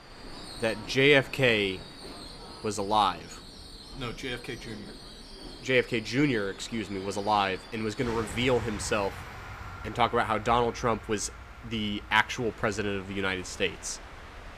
that jfk was alive no jfk jr jfk jr excuse me was alive and was going to reveal himself and talk about how donald trump was the actual president of the united states